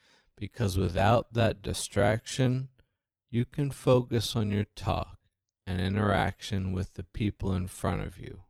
because without that distraction, you can focus on your talk and interaction with the people in front of you.